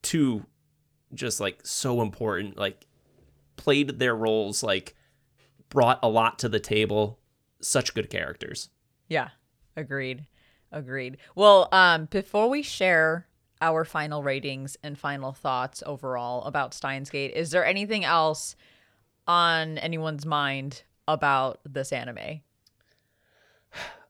two just like so important. Like, played their roles, like brought a lot to the table. Such good characters. Yeah, agreed, agreed. Well, um, before we share our final ratings and final thoughts overall about Steins Gate, is there anything else on anyone's mind about this anime?